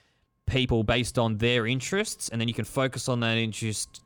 people based on their interests, and then you can focus on that interest,